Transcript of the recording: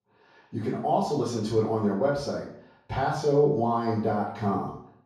You can also listen to it on their website, PasoWine.com.